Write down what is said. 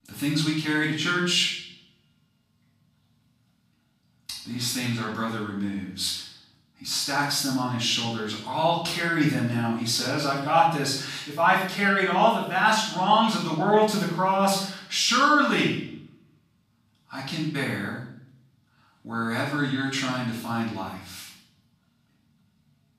The things we carry to church. These things our brother removes. He stacks them on his shoulders. I'll carry them now, he says. I've got this. If I've carried all the vast wrongs of the world to the cross, surely I can bear wherever you're trying to find life.